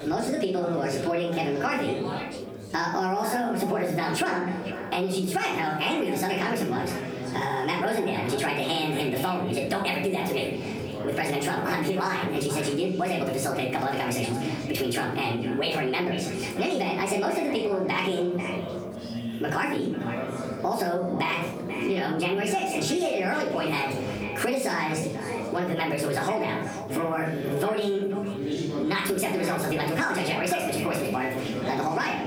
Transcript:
most of the people who are supporting Kevin McCarthy, uh, are also supporters of Donald Trump, and she described how angry this other congressman was, uh, Matt Rosendale, when she tried to hand him the phone, and he said, "Don't ever do that to me," with President Trump on the line. And she said she did was able to facilitate a couple other conversations between Trump and wavering members. In any event, I said most of the people backing McCarthy also backed you know January 6th and she at an earlier point had criticized one of the members who was a holdout for voting not to accept the results of the electoral college on January 6th which of course was part of uh, the whole riot